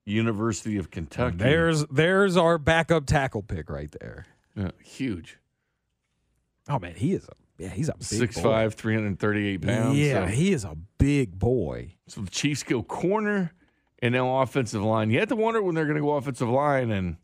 University of Kentucky. Oh, there's there's our backup tackle pick right there. Yeah, huge. Oh, man, he is a, yeah, he's a big 6'5", boy. 6'5", 338 pounds. Yeah, so. he is a big boy. So the Chiefs go corner and now offensive line you have to wonder when they're going to go offensive line and